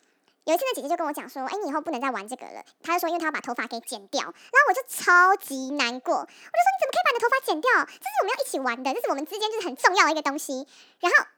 有一次那姐姐就跟我讲说：“哎、欸，你以后不能再玩这个了。”她就说：“因为她要把头发给剪掉。”然后我就超级难过，我就说：“你怎么可以把你的头发剪掉？这是我们要一起玩的，这是我们之间就是很重要的一个东西。”然后